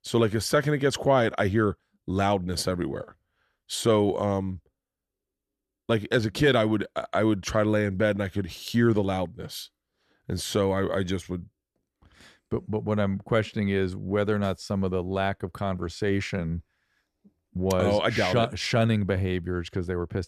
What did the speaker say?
So, like, a second it gets quiet, I hear loudness everywhere. So, um, like as a kid, I would I would try to lay in bed and I could hear the loudness, and so I I just would. But but what I'm questioning is whether or not some of the lack of conversation was oh, I sh- shunning behaviors because they were